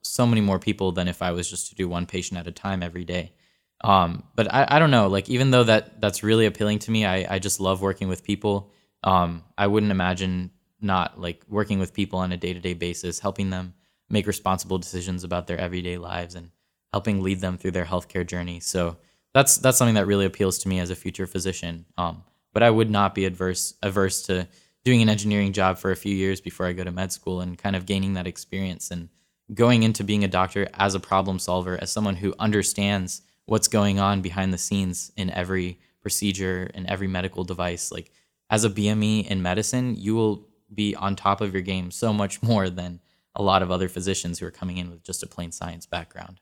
so many more people than if I was just to do one patient at a time every day. Um, but I, I don't know like even though that that's really appealing to me, I, I just love working with people. Um, i wouldn't imagine not like working with people on a day-to-day basis helping them make responsible decisions about their everyday lives and helping lead them through their healthcare journey so that's that's something that really appeals to me as a future physician um, but i would not be adverse, averse to doing an engineering job for a few years before i go to med school and kind of gaining that experience and going into being a doctor as a problem solver as someone who understands what's going on behind the scenes in every procedure and every medical device like as a BME in medicine, you will be on top of your game so much more than a lot of other physicians who are coming in with just a plain science background.